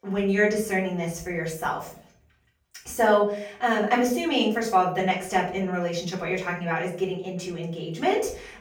when you're discerning this for yourself so um, i'm assuming first of all that the next step in relationship what you're talking about is getting into engagement